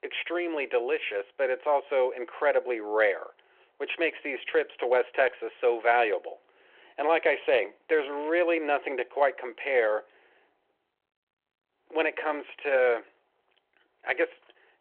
extremely delicious, but it's also incredibly rare, which makes these trips to West Texas so valuable. And like I say, there's really nothing to quite compare when it comes to, I guess,